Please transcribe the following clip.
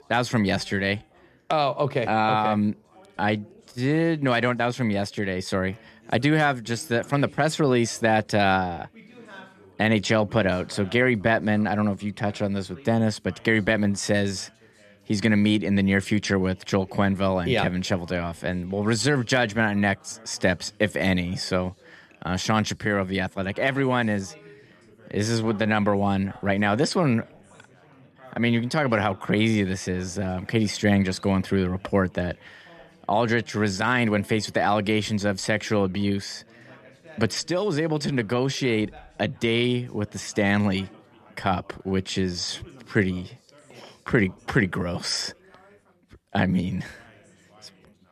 That was from yesterday. Oh, okay. Um, okay. I. Did, no, I don't. That was from yesterday. Sorry. I do have just that from the press release that uh, NHL put out. So, Gary Bettman, I don't know if you touched on this with Dennis, but Gary Bettman says he's going to meet in the near future with Joel Quenville and yeah. Kevin off and we will reserve judgment on next steps, if any. So, uh, Sean Shapiro of The Athletic, everyone is, this is with the number one right now. This one, I mean, you can talk about how crazy this is. Um, Katie Strang just going through the report that. Aldrich resigned when faced with the allegations of sexual abuse, but still was able to negotiate a day with the Stanley Cup, which is pretty, pretty, pretty gross. I mean,